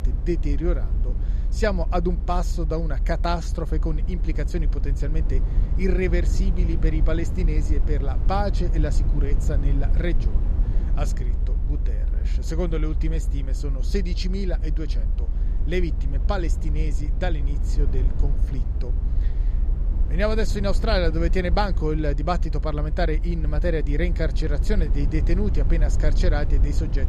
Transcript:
deteriorando, siamo ad un passo da una catastrofe con implicazioni potenzialmente irreversibili per i palestinesi e per la pace e la sicurezza nella regione, ha scritto Guterres. Secondo le ultime stime, sono 16.200. Le vittime palestinesi dall'inizio del conflitto. Veniamo adesso in Australia, dove tiene banco il dibattito parlamentare in materia di reincarcerazione dei detenuti appena scarcerati e dei